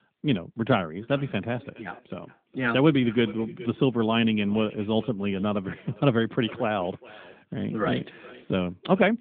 you know retirees that'd be fantastic yeah so yeah that would be the good the, the silver lining in what is ultimately a not a, very, not a very pretty cloud right right so okay uh